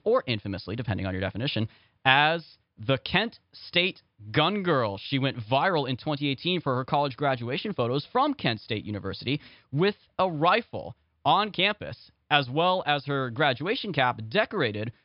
or infamously, depending on your definition, as the Kent State Gun Girl. She went viral in 2018 for her college graduation photos from Kent State University with a rifle on campus. As well as her graduation cap decorated